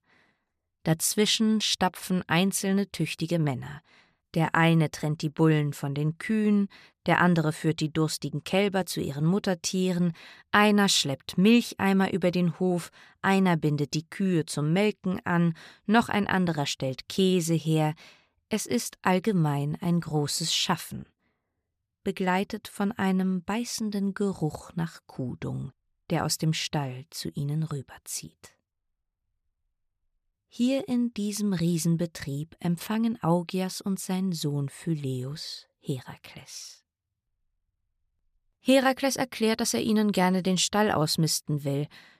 Dazwischen stapfen einzelne tüchtige Männer, der eine trennt die Bullen von den Kühen, der andere führt die durstigen Kälber zu ihren Muttertieren, einer schleppt Milcheimer über den Hof, einer bindet die Kühe zum Melken an, noch ein anderer stellt Käse her, es ist allgemein ein großes Schaffen begleitet von einem beißenden Geruch nach Kudung, der aus dem Stall zu ihnen rüberzieht. Hier in diesem Riesenbetrieb empfangen Augias und sein Sohn Phyleus Herakles. Herakles erklärt, dass er ihnen gerne den Stall ausmisten will,